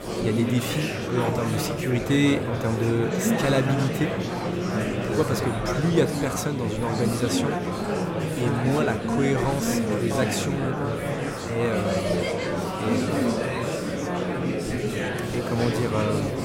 il euh, des défis un peu en termes de sécurité, en termes de scalabilité. Euh, pourquoi Parce que plus il y a de personnes dans une organisation, et moins la cohérence des actions euh, est et euh, euh, comment dire